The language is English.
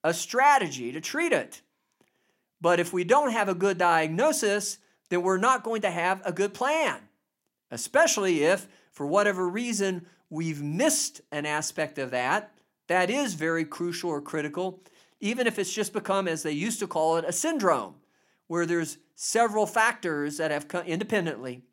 a strategy to treat it. But if we don't have a good diagnosis, then we're not going to have a good plan, especially if. For whatever reason, we've missed an aspect of that, that is very crucial or critical, even if it's just become, as they used to call it, a syndrome, where there's several factors that have come independently